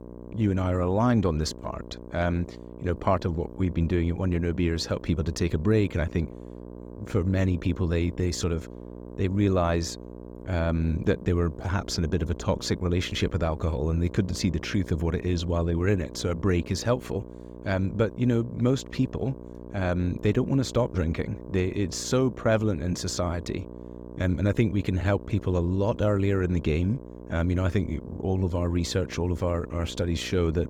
you and I are aligned on this part. Um, you know, part of what we've been doing at One Year No Beer is help people to take a break. And I think for many people, they they sort of they realize um, that they were perhaps in a bit of a toxic relationship with alcohol and they couldn't see the truth of what it is while they were in it. So a break is helpful. Um, but, you know, most people, um, they don't want to stop drinking. They, it's so prevalent in society. Um, and I think we can help people a lot earlier in the game. Um, you know, I think all of our research, all of our, our studies show that